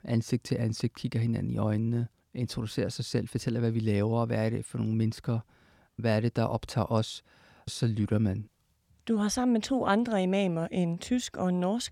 ansigt til ansigt, kigger hinanden i øjnene, introducerer sig selv, fortæller, hvad vi laver, og hvad er det for nogle mennesker, hvad er det, der optager os, så lytter man. Du har sammen med to andre imamer, en tysk og en